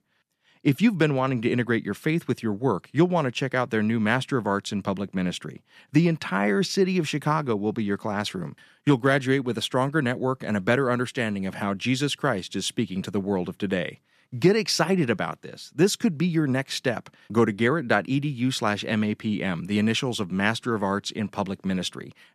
If you've been wanting to integrate your faith with your work, you'll want to check out their new Master of Arts in Public Ministry. The entire city of Chicago will be your classroom. You'll graduate with a stronger network and a better understanding of how Jesus Christ is speaking to the world of today. Get excited about this. This could be your next step. Go to garrett.edu/slash mapm, the initials of Master of Arts in Public Ministry.